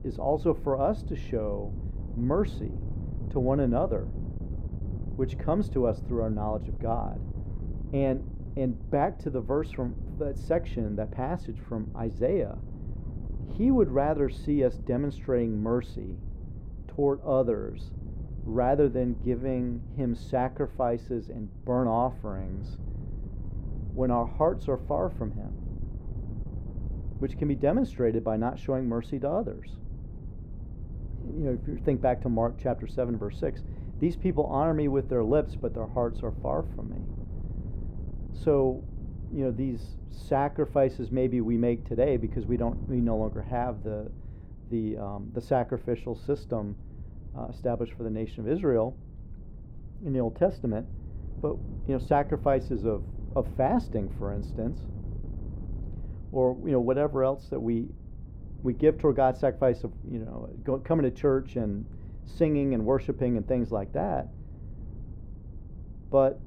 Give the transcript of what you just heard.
is also for us to show mercy to one another, which comes to us through our knowledge of God. And and back to the verse from that section, that passage from Isaiah, he would rather see us demonstrating mercy toward others. Rather than giving him sacrifices and burnt offerings, when our hearts are far from him, which can be demonstrated by not showing mercy to others. You know, if you think back to Mark chapter seven verse six, these people honor me with their lips, but their hearts are far from me. So, you know, these sacrifices maybe we make today because we don't we no longer have the the um, the sacrificial system. Uh, established for the nation of israel in the old testament but you know sacrifices of of fasting for instance or you know whatever else that we we give toward god sacrifice of you know going, coming to church and singing and worshiping and things like that but